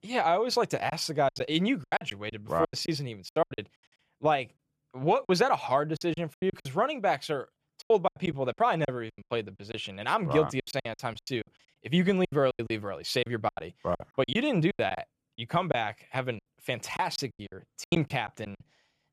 Yeah, I always like to ask the guys that. And you graduated before right. the season even started. Like, what was that a hard decision for you? Because running backs are told by people that probably never even played the position, and I'm right. guilty of saying at times too. If you can leave early, leave early, save your body. Right. But you didn't do that. You come back having fantastic year, team captain,